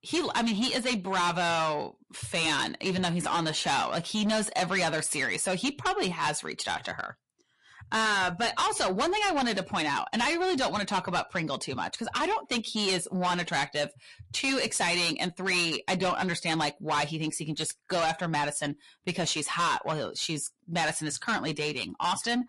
he I mean he is a Bravo fan, even though he's on the show. Like he knows every other series. So he probably has reached out to her. Uh, but also one thing I wanted to point out, and I really don't want to talk about Pringle too much, because I don't think he is one, attractive, two, exciting, and three, I don't understand like why he thinks he can just go after Madison because she's hot. Well she's Madison is currently dating Austin.